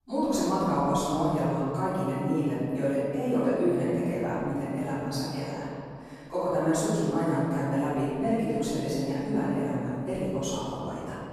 Muutoksen matkaopas on ohjelma kaikille niille, joille ei ole yhdentekevää, miten elämänsä elää. Koko tämän syksyn ajan käymme läpi merkityksellisen ja hyvän elämän eri osa-alueita.